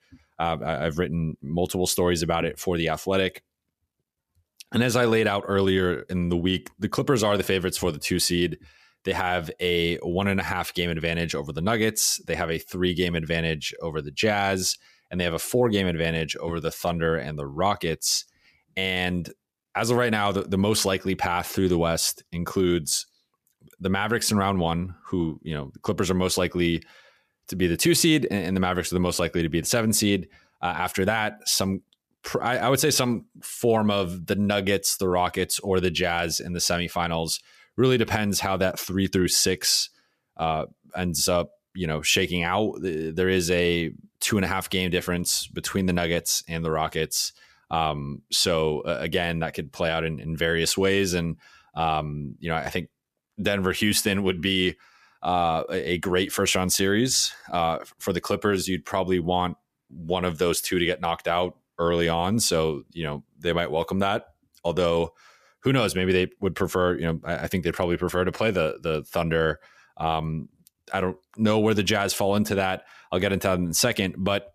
Uh, I've written multiple stories about it for the Athletic, and as I laid out earlier in the week, the Clippers are the favorites for the two seed. They have a one and a half game advantage over the Nuggets. They have a three game advantage over the Jazz, and they have a four game advantage over the Thunder and the Rockets. And as of right now, the, the most likely path through the West includes the mavericks in round one who you know the clippers are most likely to be the two seed and the mavericks are the most likely to be the seven seed uh, after that some pr- I, I would say some form of the nuggets the rockets or the jazz in the semifinals really depends how that three through six uh, ends up you know shaking out there is a two and a half game difference between the nuggets and the rockets um, so uh, again that could play out in, in various ways and um, you know i think Denver Houston would be uh, a great first round series uh, for the Clippers. You'd probably want one of those two to get knocked out early on, so you know they might welcome that. Although, who knows? Maybe they would prefer. You know, I think they'd probably prefer to play the the Thunder. Um, I don't know where the Jazz fall into that. I'll get into that in a second. But